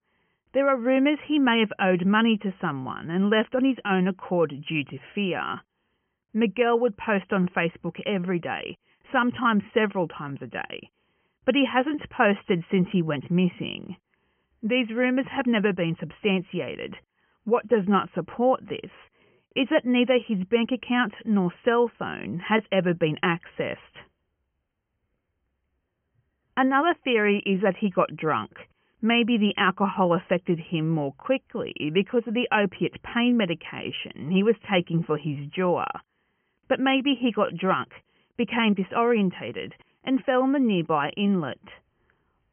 There are rumours he may have owed money to someone and left on his own accord due to fear. Miguel would post on Facebook every day, sometimes several times a day, but he hasn't posted since he went missing. These rumours have never been substantiated. What does not support this? Is that neither his bank account nor cell phone has ever been accessed? Another theory is that he got drunk. Maybe the alcohol affected him more quickly because of the opiate pain medication he was taking for his jaw. But maybe he got drunk, became disorientated, and fell in the nearby inlet.